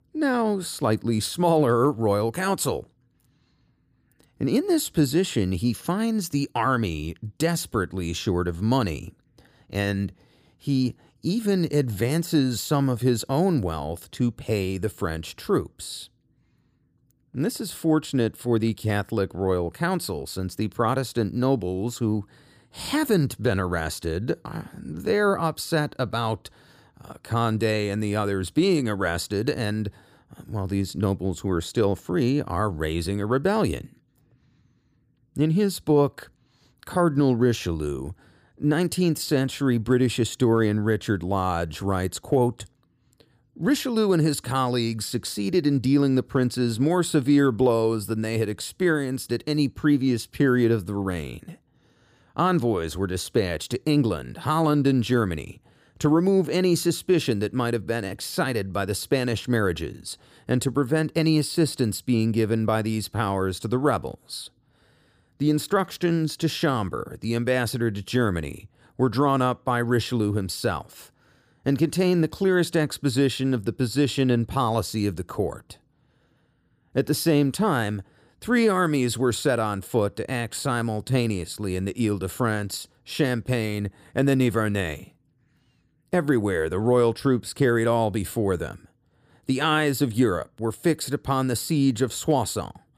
now slightly smaller Royal Council. And in this position, he finds the army desperately short of money, and he even advances some of his own wealth to pay the French troops. And this is fortunate for the Catholic Royal Council, since the Protestant nobles who haven't been arrested. Uh, they're upset about uh, Conde and the others being arrested, and uh, while well, these nobles who are still free are raising a rebellion. In his book, Cardinal Richelieu, 19th century British historian Richard Lodge writes, quote, Richelieu and his colleagues succeeded in dealing the princes more severe blows than they had experienced at any previous period of the reign. Envoys were dispatched to England, Holland, and Germany to remove any suspicion that might have been excited by the Spanish marriages and to prevent any assistance being given by these powers to the rebels. The instructions to Schomberg, the ambassador to Germany, were drawn up by Richelieu himself and contained the clearest exposition of the position and policy of the court. At the same time, Three armies were set on foot to act simultaneously in the Ile de France, Champagne, and the Nivernais. Everywhere the royal troops carried all before them. The eyes of Europe were fixed upon the siege of Soissons,